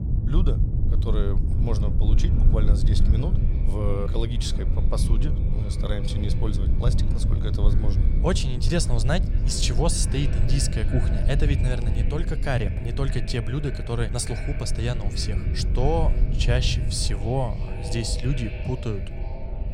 блюдо, которые можно получить буквально за 10 минут в экологической посуде. Мы стараемся не использовать пластик, насколько это возможно. Очень интересно узнать, из чего состоит индийская кухня. Это ведь, наверное, не только карри, не только те блюда, которые на слуху постоянно у всех. Что чаще всего здесь люди путают